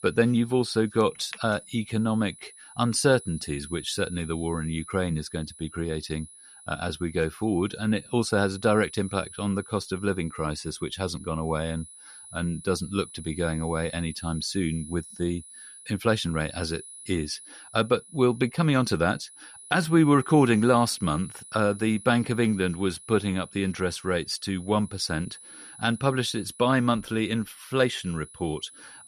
But then you've also got uh, economic uncertainties, which certainly the war in Ukraine is going to be creating uh, as we go forward. And it also has a direct impact on the cost of living crisis, which hasn't gone away and, and doesn't look to be going away anytime soon with the inflation rate as it is, uh, but we'll be coming on to that. as we were recording last month, uh, the bank of england was putting up the interest rates to 1% and published its bi-monthly inflation report.